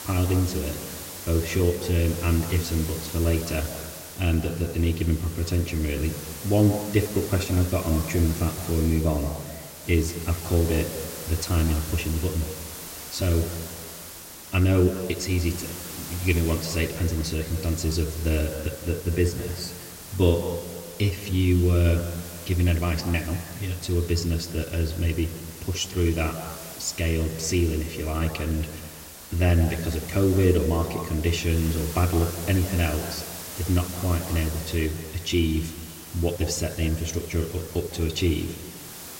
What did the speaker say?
piled into it. Both short term and ifs and buts for later, um, and that, that they need giving proper attention, really. One difficult question I've got on trim the fat before we move on is I've called it the timing of pushing the button. So I know it's easy to you're going to want to say it depends on the circumstances of the, the, the, the business, but if you were giving advice now yeah. to a business that has maybe pushed through that scale ceiling, if you like, and then, because of COVID or market conditions or bad luck, anything else, they've not quite been able to achieve what they've set the infrastructure up to achieve.